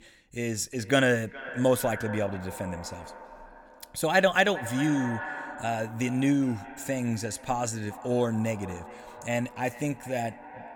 is is going to most likely be able to defend themselves. So I don't I don't view uh, the new things as positive or negative. And I think that